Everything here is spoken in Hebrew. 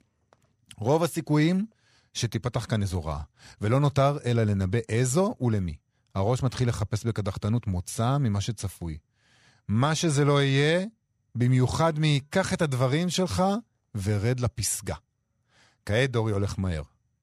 רוב הסיכויים שתיפתח כאן איזו רעה, ולא נותר אלא לנבא איזו ולמי. הראש מתחיל לחפש בקדחתנות מוצא ממה שצפוי. מה שזה לא יהיה, במיוחד מ"קח את הדברים שלך" ורד לפסגה. כעת דורי הולך מהר.